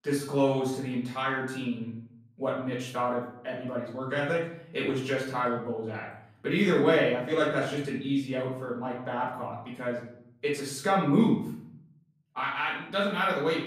disclose to the entire team what Mitch thought of everybody's work ethic. It was just Tyler Bozak. But either way, I feel like that's just an easy out for Mike Babcock because it's a scum move. I, I, it doesn't matter the way you